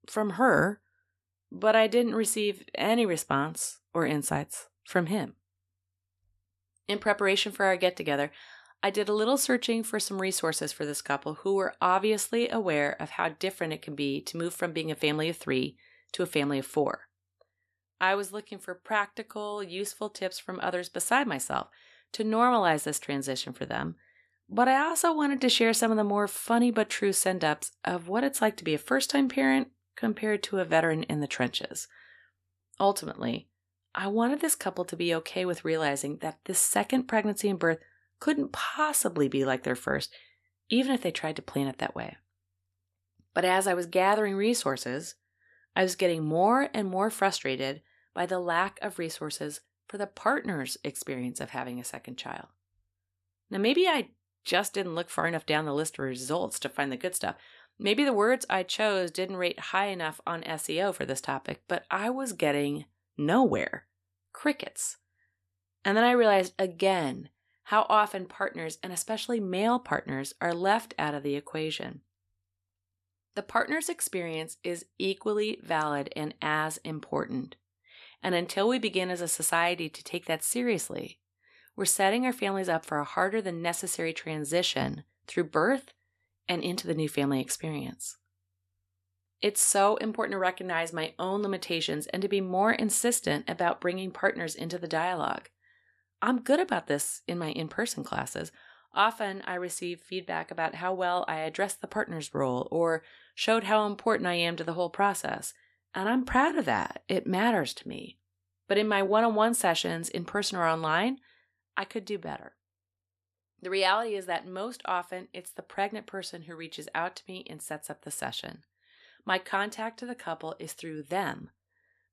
From her, but I didn't receive any response or insights from him. In preparation for our get together, I did a little searching for some resources for this couple who were obviously aware of how different it can be to move from being a family of three to a family of four. I was looking for practical, useful tips from others beside myself to normalize this transition for them, but I also wanted to share some of the more funny but true send ups of what it's like to be a first time parent. Compared to a veteran in the trenches. Ultimately, I wanted this couple to be okay with realizing that this second pregnancy and birth couldn't possibly be like their first, even if they tried to plan it that way. But as I was gathering resources, I was getting more and more frustrated by the lack of resources for the partner's experience of having a second child. Now, maybe I just didn't look far enough down the list of results to find the good stuff. Maybe the words I chose didn't rate high enough on SEO for this topic, but I was getting nowhere. Crickets. And then I realized again how often partners, and especially male partners, are left out of the equation. The partner's experience is equally valid and as important. And until we begin as a society to take that seriously, we're setting our families up for a harder than necessary transition through birth. And into the new family experience. It's so important to recognize my own limitations and to be more insistent about bringing partners into the dialogue. I'm good about this in my in-person classes. Often I receive feedback about how well I addressed the partner's role or showed how important I am to the whole process. And I'm proud of that. It matters to me. But in my one-on-one sessions, in person or online, I could do better. The reality is that most often it's the pregnant person who reaches out to me and sets up the session. My contact to the couple is through them,